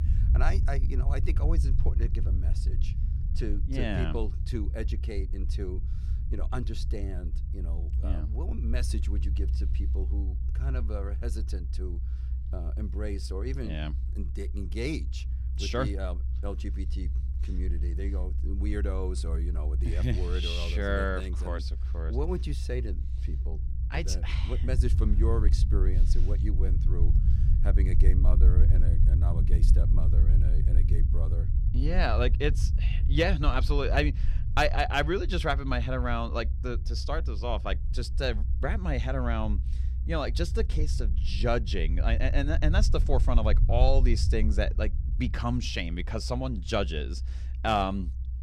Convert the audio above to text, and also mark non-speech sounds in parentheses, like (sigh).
and I, I, you know, I think always important to give a message to, to yeah. people to educate and to, you know, understand, you know, uh, yeah. what message would you give to people who kind of are hesitant to uh, embrace or even yeah. engage, with sure. The, uh, LGBT community—they go weirdos, or you know, with the F word, (laughs) or all those sure, things. of course, and of course. What would you say to people? i t- what message from your experience and what you went through, having a gay mother and a and now a gay stepmother and a and a gay brother. Yeah, you know? like it's yeah, no, absolutely. I mean I, I I really just wrapping my head around like the to start this off, like just to wrap my head around. You know, like just the case of judging, and, and and that's the forefront of like all these things that like become shame because someone judges. Um,